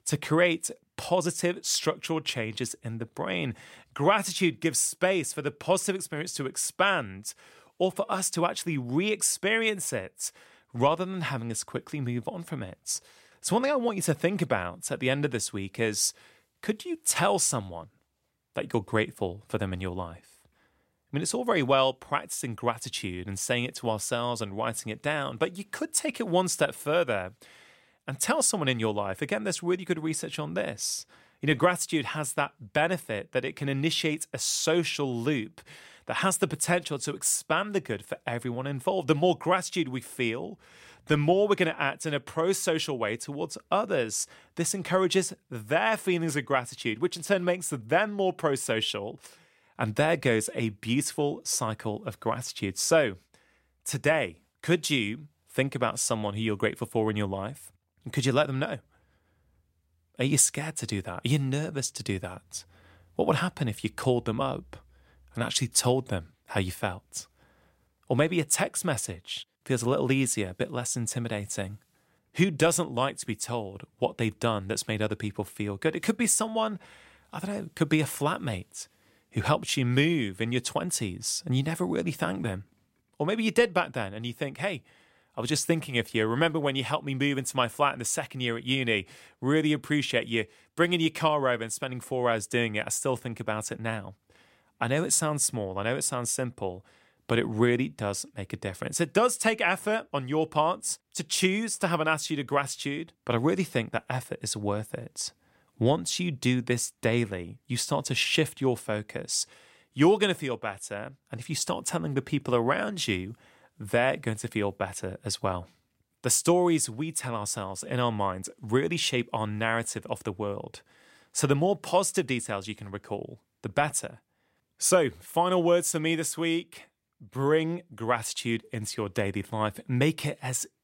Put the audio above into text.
to create positive structural changes in the brain. Gratitude gives space for the positive experience to expand. Or for us to actually re experience it rather than having us quickly move on from it. So, one thing I want you to think about at the end of this week is could you tell someone that you're grateful for them in your life? I mean, it's all very well practicing gratitude and saying it to ourselves and writing it down, but you could take it one step further and tell someone in your life. Again, there's really good research on this. You know gratitude has that benefit that it can initiate a social loop that has the potential to expand the good for everyone involved. The more gratitude we feel, the more we're going to act in a pro-social way towards others. This encourages their feelings of gratitude, which in turn makes them more pro-social, and there goes a beautiful cycle of gratitude. So today, could you think about someone who you're grateful for in your life? And could you let them know? Are you scared to do that? Are you nervous to do that? What would happen if you called them up and actually told them how you felt? Or maybe a text message feels a little easier, a bit less intimidating. Who doesn't like to be told what they've done that's made other people feel good? It could be someone, I don't know, it could be a flatmate who helped you move in your 20s and you never really thanked them. Or maybe you did back then and you think, hey, I was just thinking of you. Remember when you helped me move into my flat in the second year at uni? Really appreciate you bringing your car over and spending four hours doing it. I still think about it now. I know it sounds small, I know it sounds simple, but it really does make a difference. It does take effort on your part to choose to have an attitude of gratitude, but I really think that effort is worth it. Once you do this daily, you start to shift your focus. You're going to feel better. And if you start telling the people around you, they're going to feel better as well. The stories we tell ourselves in our minds really shape our narrative of the world. So, the more positive details you can recall, the better. So, final words for me this week bring gratitude into your daily life. Make it as